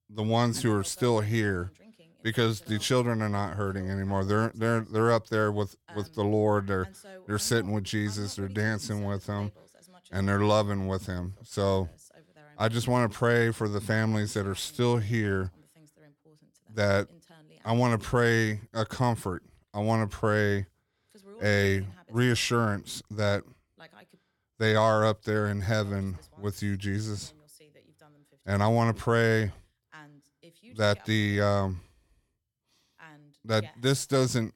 the ones who are still here, because the children are not hurting anymore. They're they're they're up there with with the Lord. they they're sitting with Jesus. They're dancing with him, and they're loving with him. So I just want to pray for the families that are still here. That I want to pray a comfort. I want to pray a reassurance that they are up there in heaven with you jesus and i want to pray that the um, that this doesn't